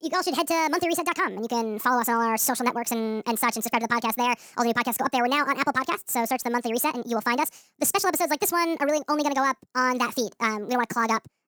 you all should head to monthlyreset.com and you can follow us on all our social networks and, and such and subscribe to the podcast there. All the new podcasts go up there. We're now on Apple Podcasts, so search the monthly reset and you will find us. The special episodes like this one are really only gonna go up on that feed. Um we don't want to clog up.